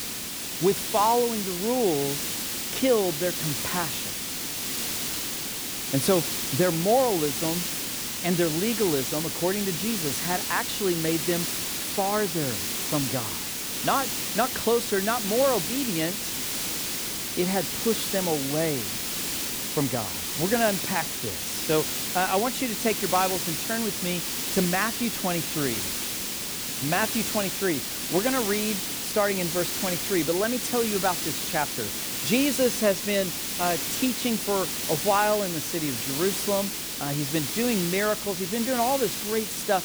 with following the rules killed their compassion. And so their moralism and their legalism, according to Jesus, had actually made them farther from God. Not, not closer, not more obedient. It had pushed them away from God. And we're going to unpack this. So uh, I want you to take your Bibles and turn with me to Matthew 23. Matthew 23. We're going to read starting in verse 23. But let me tell you about this chapter. Jesus has been uh, teaching for a while in the city of Jerusalem, uh, he's been doing miracles, he's been doing all this great